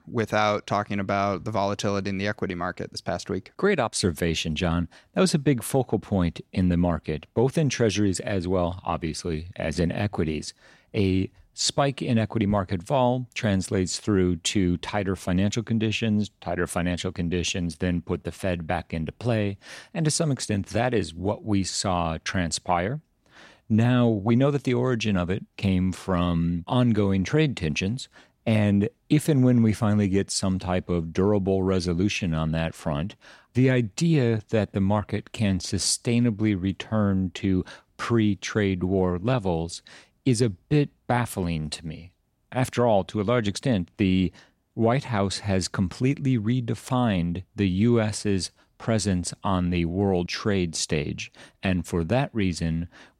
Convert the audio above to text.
without talking about the volatility in the equity market this past week? Great observation, John. That was a big focal point in the market, both in treasuries as well, obviously, as in equities. A spike in equity market vol translates through to tighter financial conditions. Tighter financial conditions then put the Fed back into play. And to some extent, that is what we saw transpire. Now, we know that the origin of it came from ongoing trade tensions. And if and when we finally get some type of durable resolution on that front, the idea that the market can sustainably return to pre trade war levels. Is a bit baffling to me. After all, to a large extent, the White House has completely redefined the US's. Presence on the world trade stage. And for that reason,